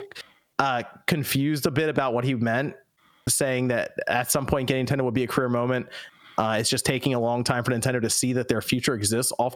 uh, confused a bit about what he meant, saying that at some point getting Nintendo would be a career moment. Uh, it's just taking a long time for Nintendo to see that their future exists off